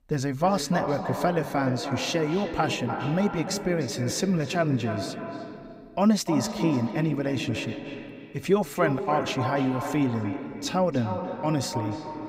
There's a vast network of fellow fans who share your passion and may be experiencing similar challenges. Honesty is key in any relationship. If your friend asks you how you are feeling, tell them honestly.